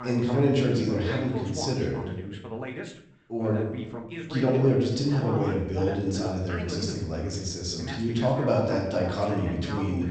incumbent insurance either hadn't considered or do you know what I mean, or just didn't have a way to build inside of their existing legacy systems? Can you talk about that dichotomy between